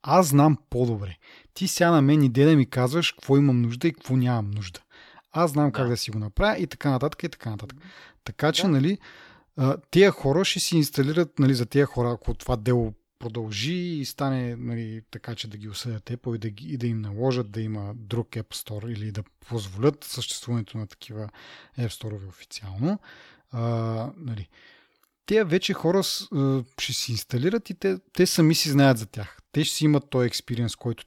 аз знам по-добре. Ти ся на мен и деда ми казваш, какво имам нужда и какво нямам нужда. Аз знам да. как да си го направя и така нататък, и така нататък. М-м-м. Така че, нали, тези хора ще си инсталират, нали, за тези хора, ако това дело Продължи и стане нали, така, че да ги осъдят и, да, и да им наложат да има друг App Store или да позволят съществуването на такива App Store официално. А, нали. Те вече хора ще си инсталират и те, те сами си знаят за тях те ще си имат този експириенс, който